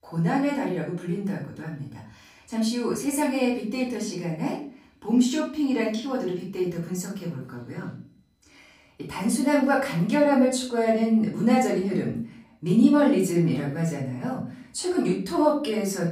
고난의 달이라고 불린다고도 합니다. 잠시 후 세상의 빅데이터 시간에 봄쇼핑이란 키워드로 빅데이터 분석해 볼 거고요. 이 단순함과 간결함을 추구하는 문화적인 흐름, 미니멀리즘이라고 하잖아요. 최근